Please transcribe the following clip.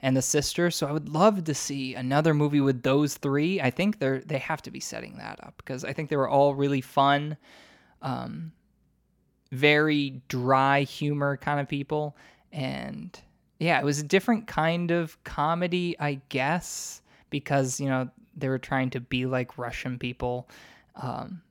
and the sister so i would love to see another movie with those 3 i think they're they have to be setting that up because i think they were all really fun um very dry humor kind of people and yeah it was a different kind of comedy i guess because you know they were trying to be like russian people um